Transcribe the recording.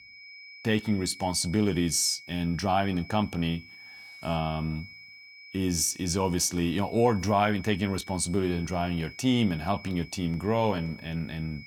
taking responsibilities and driving the company. Um, is is obviously you know or driving taking responsibility and driving your team and helping your team grow and and and